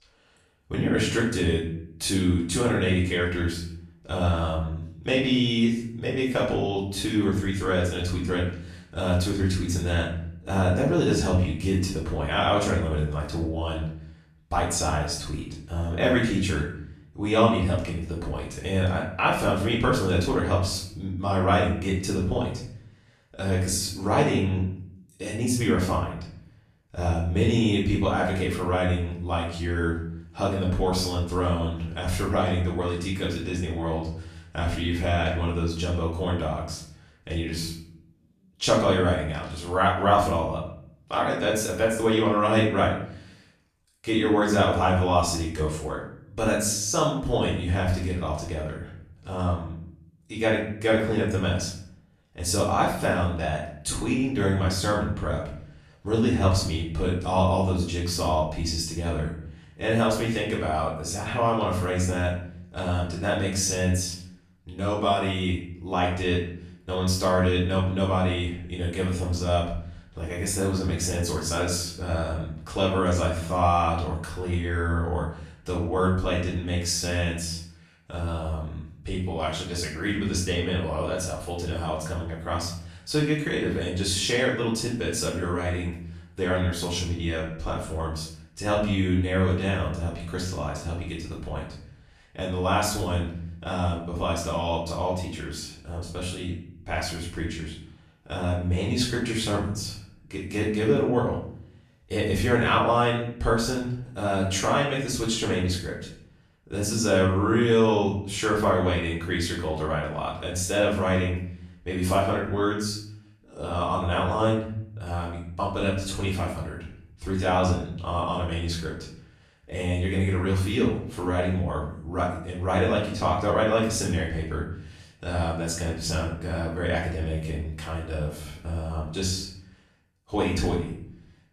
When you're restricted to 280 characters, um, maybe maybe a couple two or three threads in a tweet thread, uh, two or three tweets in that, uh, that really does help you get to the point. I, I would try to limit it in like to one bite sized tweet. Um, every teacher. We all need help getting to the point, and I, I found for me personally that Twitter helps my writing get to the point because uh, writing it needs to be refined. Uh, many people advocate for writing like you're hugging the porcelain throne after writing the whirly teacups at Disney World after you've had one of those jumbo corn dogs, and you just chuck all your writing out, just r- ralph it all up. All right, that's if that's the way you want to write. Write, get your words out with high velocity. Go for it but at some point you have to get it all together um, you gotta gotta clean up the mess and so i found that tweeting during my sermon prep really helps me put all, all those jigsaw pieces together and it helps me think about is that how i want to phrase that um, did that make sense nobody liked it no one started no, nobody you know give a thumbs up like i guess that doesn't make sense or it's not as um, clever as i thought or clear or the wordplay didn't make sense. Um, people actually disagreed with the statement. Well, oh, that's helpful to know how it's coming across. So you get creative and just share little tidbits of your writing there on your social media platforms to help you narrow it down, to help you crystallize, to help you get to the point. And the last one uh, applies to all to all teachers, uh, especially pastors, preachers. Uh, manuscript your sermons. G- g- give it a whirl. If you're an outline person. Uh, try and make the switch to manuscript. This is a real surefire way to increase your goal to write a lot. Instead of writing maybe 500 words uh, on an outline, um, you bump it up to 2,500, 3,000 uh, on a manuscript, and you're going to get a real feel for writing more. Write, and write it like you talk. Don't write it like a seminary paper. Um, that's going to sound uh, very academic and kind of um, just hoity-toity.